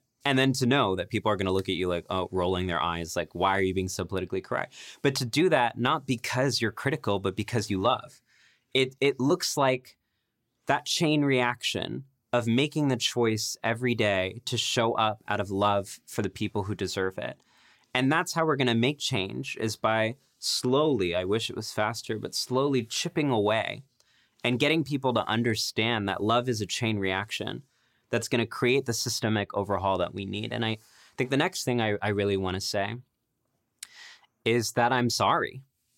And then to know that people are gonna look at you like, oh, rolling their eyes, like, why are you being so politically correct? But to do that, not because you're critical, but because you love. It, it looks like that chain reaction of making the choice every day to show up out of love for the people who deserve it. And that's how we're gonna make change is by slowly, I wish it was faster, but slowly chipping away and getting people to understand that love is a chain reaction. That's going to create the systemic overhaul that we need. And I think the next thing I, I really want to say is that I'm sorry.